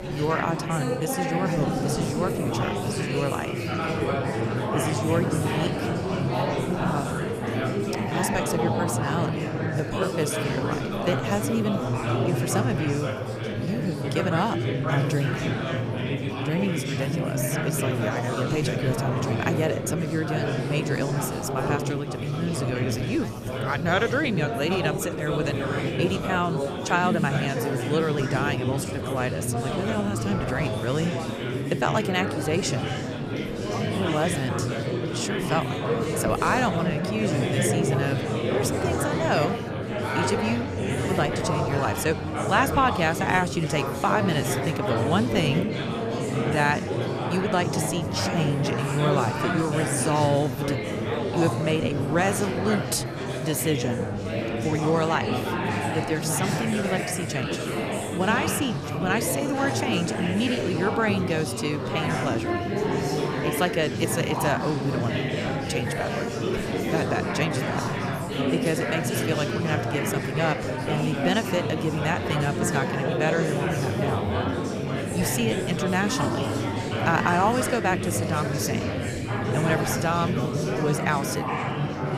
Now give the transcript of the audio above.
your autonomy. This is your hope. This is your future. This is your life. This is your unique um, aspects of your personality. The purpose for your life that hasn't even, you know, for some of you, you have given up on dreaming. Dreaming is ridiculous. It's like, yeah, I got to get a paycheck. Who has time to dream? I get it. Some of you are dealing with major illnesses. My pastor looked at me moons ago. He goes, You've forgotten how to dream, young lady. And I'm sitting there with an 80 pound child in my hands who was literally dying of ulcerative colitis. I'm like, Who the hell has time to dream? Really? It felt like an accusation, but it wasn't, but it sure felt like one. So I don't want to accuse you in this season of there are some things I know each of you would like to change your life so last podcast i asked you to take five minutes to think of the one thing that you would like to see change in your life that you're resolved you have made a resolute decision for your life that there's something you would like to see changed when i see when i say the word change immediately your brain goes to pain or pleasure it's like a it's a it's a oh we don't want to do that change bad word bad bad change is bad because it makes us feel like we're gonna to have to give something up. And the benefit of giving that thing up is not gonna be better than what we have now. You see it internationally. Uh, I always go back to Saddam Hussein and whenever Saddam was ousted,